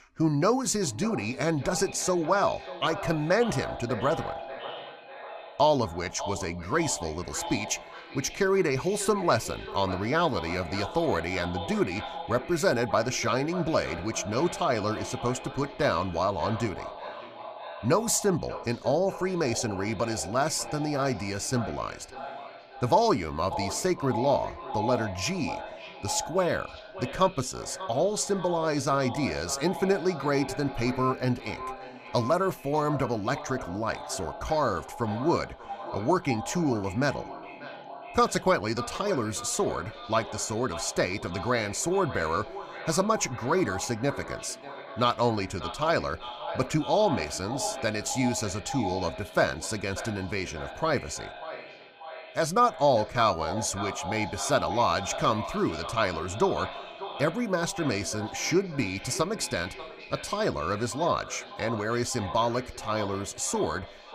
who knows his duty and does it so well. I commend him to the brethren." All of which was a graceful little speech, which carried a wholesome lesson on the reality of the authority and the duty represented by the shining blade, which no tyler is supposed to put down while on duty. No symbol in all Freemasonry but is less than the idea symbolized. The volume of the sacred law, the letter G, the square, the compasses, all symbolize ideas infinitely greater than paper and ink, a letter formed of electric lights or carved from wood, a working tool of metal. Consequently, the Tyler's sword, like the sword of state of the grand sword bearer, has a much greater significance, not only to the Tyler, but to all Masons than its use as a tool of defense against an invasion of privacy. As not all Cowans which may beset a lodge come through the Tiler's Door, every Master Mason should be, to some extent, a Tiler of his lodge and wear a symbolic Tiler's sword